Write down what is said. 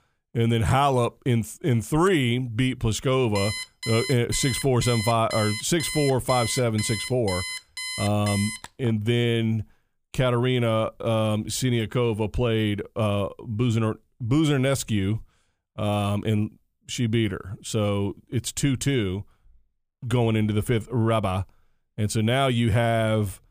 and then Halep in th- in 3 beat Pliskova uh, 6475 or six four five seven six four, um and then Katerina um Siniakova played uh Buzernescu um, and she beat her so it's 2-2 going into the fifth rabbi. and so now you have